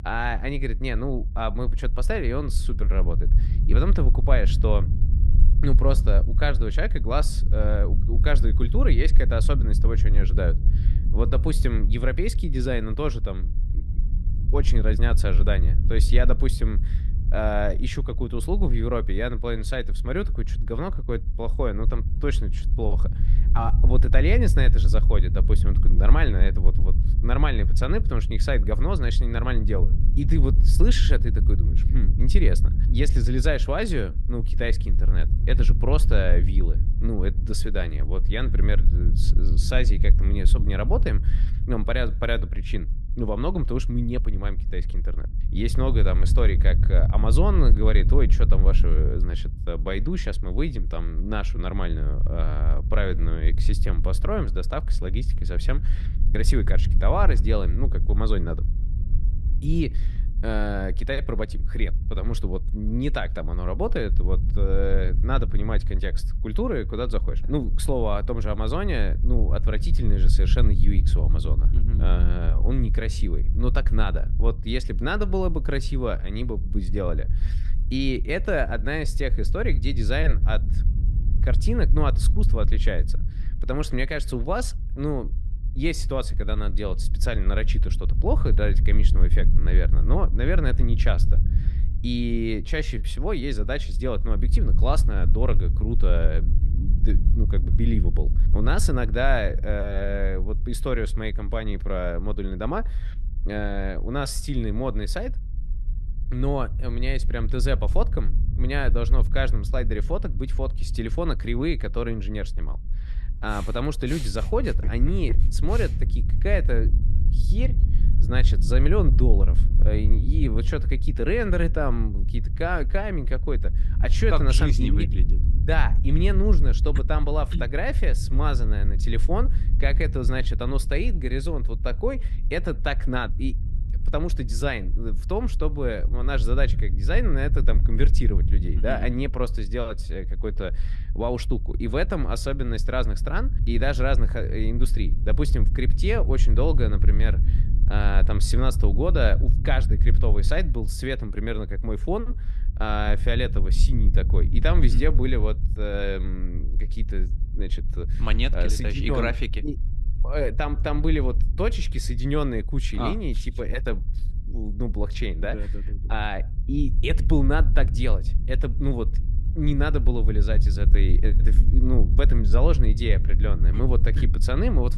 А они говорят, не, ну а мы что-то поставили и он супер работает. И потом ты выкупаешь, что ну просто у каждого человека глаз, у каждой культуры есть какая-то особенность, того чего они ожидают. Вот допустим европейский дизайн, он тоже там очень разнятся ожидания. То есть я допустим Uh, ищу какую-то услугу в Европе, я на половину сайтов смотрю, такое что-то говно какое-то плохое, ну, там точно чуть то плохо. А вот итальянец на это же заходит, допустим, он такой, нормально, это вот вот нормальные пацаны, потому что у них сайт говно, значит, они нормально делают. И ты вот слышишь это а ты такой думаешь, хм, интересно. Если залезаешь в Азию, ну, китайский интернет, это же просто вилы, ну, это до свидания. Вот я, например, с Азией как-то мы не особо не работаем, по ряду причин. Ну, во многом, потому что мы не понимаем китайский интернет. Есть много там историй, как Amazon говорит: ой, что там, вашу, значит, байду. Сейчас мы выйдем, там нашу нормальную, праведную экосистему построим с доставкой, с логистикой, совсем красивые карточки, товары сделаем. Ну, как в Амазоне надо. И. Китай проботим хрен. Потому что вот не так там оно работает. Вот надо понимать контекст культуры, куда ты заходишь. Ну, к слову о том же Амазоне. Ну, отвратительный же совершенно UX у Амазона. Угу. Он некрасивый, но так надо. Вот если бы надо, было бы красиво, они бы сделали. И это одна из тех историй, где дизайн от картинок, ну от искусства отличается. Потому что, мне кажется, у вас, ну. Есть ситуации, когда надо делать специально нарочито что-то плохо, дарить комичного эффекта, наверное. Но, наверное, это не часто. И чаще всего есть задача сделать, ну, объективно, классно, дорого, круто, ну, как бы believable. У нас иногда э, вот по историю с моей компанией про модульные дома. Э, у нас стильный, модный сайт, но у меня есть прям ТЗ по фоткам. У меня должно в каждом слайдере фоток быть фотки с телефона кривые, которые инженер снимал. А, потому что люди заходят, они смотрят такие, какая-то херь, значит, за миллион долларов. И, и вот что-то, какие-то рендеры, там, какие-то камень какой-то. А что как это на самом деле? не выглядит. Да. И мне нужно, чтобы там была фотография, смазанная на телефон. Как это, значит, оно стоит, горизонт вот такой. Это так надо. И... Потому что дизайн в том, чтобы наша задача как дизайнера это там конвертировать людей, mm-hmm. да, а не просто сделать какую-то вау штуку. И в этом особенность разных стран и даже разных индустрий. Допустим, в крипте очень долго, например, там с 17 года у каждый криптовый сайт был светом примерно как мой фон фиолетово синий такой, и там везде mm-hmm. были вот какие-то, значит, монетки и графики. Там, там были вот точечки, соединенные кучей а. линий, типа это, ну, блокчейн, да? Да, да, да. да. А, и это было надо так делать. Это, ну, вот не надо было вылезать из этой, это, ну, в этом заложена идея определенная. Мы вот такие пацаны, мы вот